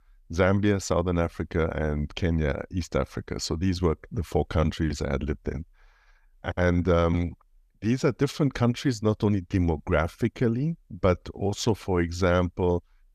Zambia, Southern Africa, and Kenya, East Africa. So these were the four countries I had lived in, and um, these are different countries not only demographically, but also, for example,